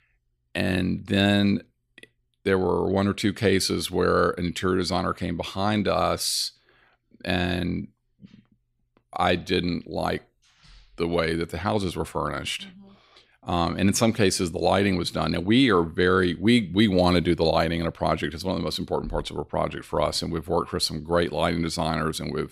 and then there were one or two cases where an interior designer came behind us and I didn't like the way that the houses were furnished, mm-hmm. um, and in some cases the lighting was done. Now we are very we we want to do the lighting in a project. It's one of the most important parts of a project for us. And we've worked with some great lighting designers, and